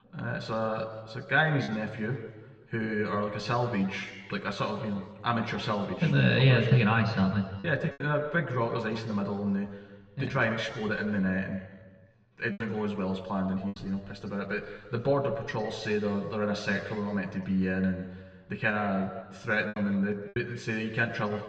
Uh, it's, a, it's a guy and he's a nephew who are like a salvage, like a sort of, you know, amateur salvage. The, yeah, they're taking ice, aren't they? Yeah, they're taking a big rock, there's ice in the middle, and the they try and explode it in the net, and it doesn't go as well as planned, and he's you know pissed about it. But the border patrols say they're, they're in a sector they're not meant to be in, and they kind of threaten them and they, they say you can't travel